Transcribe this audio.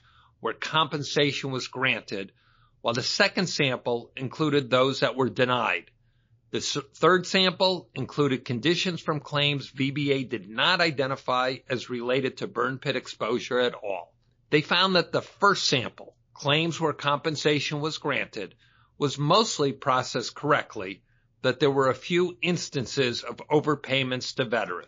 where compensation was granted, while the second sample included those that were denied. The third sample included conditions from claims VBA did not identify as related to burn pit exposure at all. They found that the first sample, claims where compensation was granted, was mostly processed correctly. That there were a few instances of overpayments to